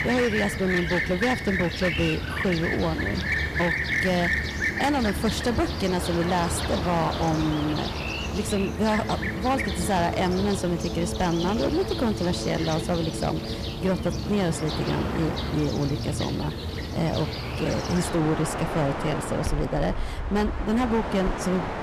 Jag har ju rest med min bokklubb, vi har haft en bokklubb i sju år nu och en av de första böckerna som vi läste var om, liksom, vi har valt lite så här ämnen som vi tycker är spännande och lite kontroversiella och så har vi liksom grottat ner oss lite grann i, i olika sådana historiska företeelser och så vidare. Men den här boken, som